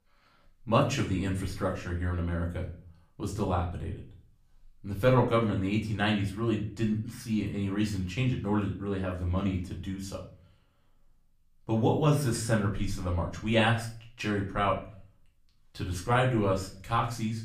Much of the infrastructure here in America was dilapidated. And the federal government in the 1890s really didn't see any reason to change it, nor did it really have the money to do so. But what was this centerpiece of the march? We asked Jerry Prout to describe to us Coxey's